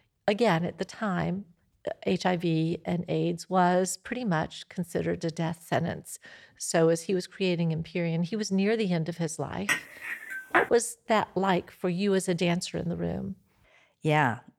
again, at the time, HIV and AIDS was pretty much considered a death sentence. So as he was creating Empyrean, he was near the end of his life. What was that like for you as a dancer in the room? Yeah,